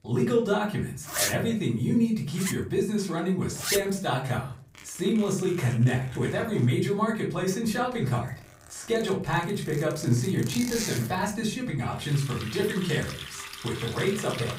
legal documents, and everything you need to keep your business running with Stamps.com seamlessly connect with every major marketplace and shopping cart. Schedule package pickups and see your cheapest and fastest shipping options from different carriers with rates up to